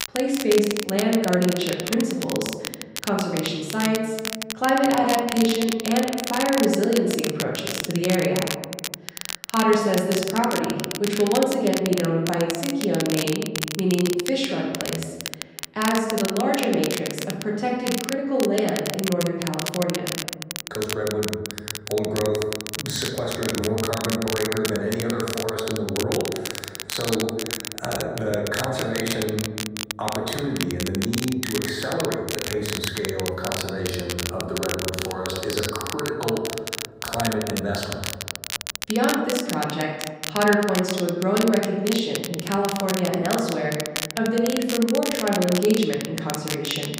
place based land guardianship principles, conservation science, climate adaptation, and fire resiliency approaches to the area. Hodder says this property, which will once again be known by its Synchion name, meaning fish run place, adds to the larger matrix of protected critical land in Northern California. Coast redwood old growth sequesters more carbon per acre than any other forest in the world. So uh, the conservation opportunity and the need to accelerate the pace and scale of conservation of the redwood forest is a critical climate investment beyond this project hodder points to a growing recognition in california and elsewhere of the need for more tribal engagement in conservation